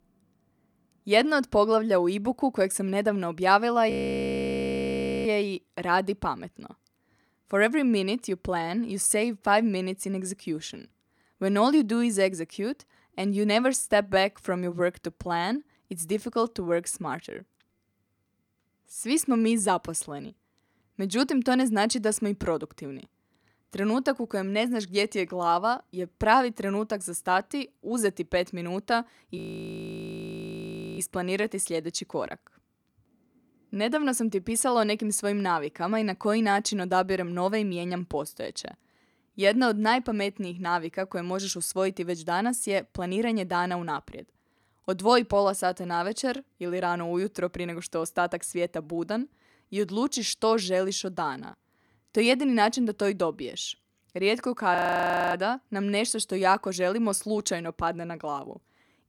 Jedno od poglavlja u e-booku kojeg sam nedavno objavila je i radi pametno. For every minute you plan, you save five minutes in execution. When all you do is execute and you never step back from your work to plan, it's difficult to work smarter. Svi smo mi zaposleni. Međutim, to ne znači da smo i produktivni. Trenutak u kojem ne znaš gdje ti je glava je pravi trenutak za stati, uzeti pet minuta i isplanirati sljedeći korak. Nedavno sam ti pisala o nekim svojim navikama i na koji način odabirem nove i mijenjam postojeće. Jedna od najpametnijih navika koje možeš usvojiti već danas je planiranje dana u od dvoji pola sata na večer ili rano ujutro prije nego što je ostatak svijeta budan i odluči što želiš od dana. To je jedini način da to i dobiješ. Rijetko kada nam nešto što jako želimo slučajno padne na glavu.